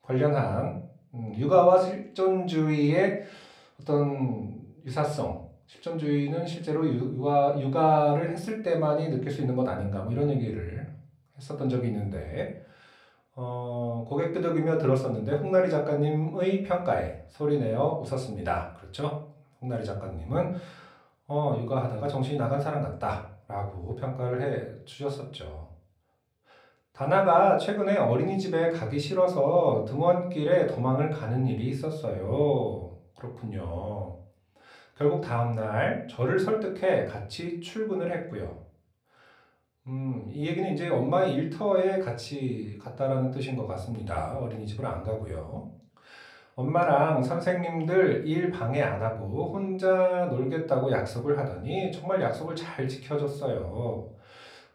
관련한 음, 육아와 실존주의의 어떤 유사성, 실존주의는 실제로 육아 를 했을 때만이 느낄 수 있는 것 아닌가? 뭐 이런 얘기를 했었던 적이 있는데. 어, 고객 끄덕이며 들었었는데, 홍나리 작가님의 평가에 소리내어 웃었습니다. 그렇죠? 홍나리 작가님은, 어, 육아하다가 정신이 나간 사람 같다. 라고 평가를 해 주셨었죠. 다나가 최근에 어린이집에 가기 싫어서 등원길에 도망을 가는 일이 있었어요. 그렇군요. 결국 다음날, 저를 설득해 같이 출근을 했고요. 음, 이 얘기는 이제 엄마의 일터에 같이 갔다 라는 뜻인 것 같습니다. 어린이집을 안 가고요. 엄마랑 선생님들 일 방해 안 하고 혼자 놀겠다고 약속을 하더니 정말 약속을 잘 지켜줬어요.